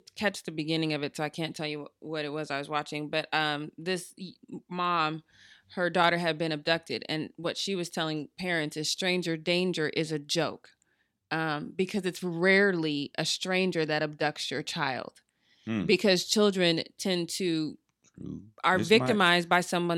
catch the beginning of it, so I can't tell you what it was I was watching. But um, this mom, her daughter had been abducted, and what she was telling parents is stranger danger is a joke, um, because it's rarely a stranger that abducts your child, hmm. because children tend to are victimized my- by